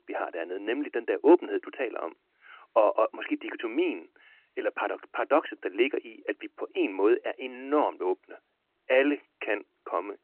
vi har dernede, nemlig den der åbenhed, du taler om. Og, og måske dikotomien eller paradok- paradokset, der ligger i, at vi på en måde er enormt åbne. Alle kan komme